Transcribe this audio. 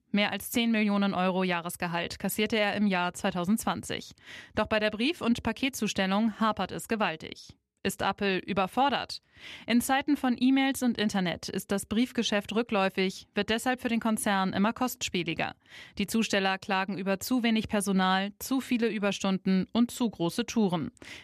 Mehr als 10 Millionen Euro Jahresgehalt kassierte er im Jahr 2020. Doch bei der Brief- und Paketzustellung hapert es gewaltig. Ist Apple überfordert? In Zeiten von E-Mails und Internet ist das Briefgeschäft rückläufig, wird deshalb für den Konzern immer kostspieliger. Die Zusteller klagen über zu wenig Personal, zu viele Überstunden und zu große Touren.